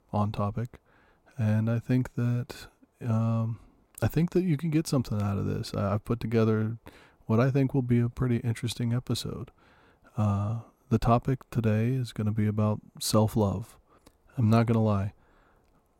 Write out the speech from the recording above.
on topic, and I think that um, I think that you can get something out of this. I, I've put together what I think will be a pretty interesting episode. Uh, the topic today is going to be about self love. I'm not going to lie.